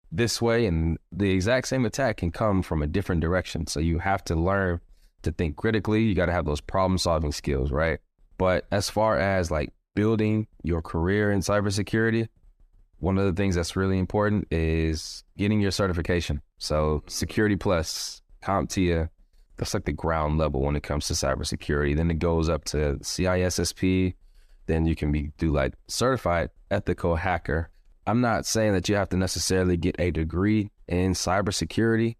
this way and the exact same attack can come from a different direction. So you have to learn to think critically. You got to have those problem solving skills, right? but as far as like building your career in cybersecurity one of the things that's really important is getting your certification so security plus comptia that's like the ground level when it comes to cybersecurity then it goes up to cissp then you can be do like certified ethical hacker i'm not saying that you have to necessarily get a degree in cybersecurity